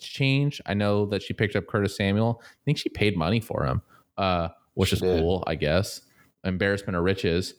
changed. I know that she picked up Curtis Samuel. I think she paid money for him, uh, which she is did. cool, I guess. Embarrassment or riches,